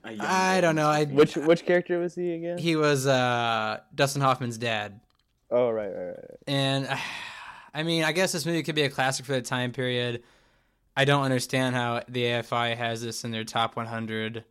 i man. don't know I, which I, which character was he again he was uh dustin hoffman's dad Oh right, right, right. And uh, I mean, I guess this movie could be a classic for the time period. I don't understand how the AFI has this in their top one hundred,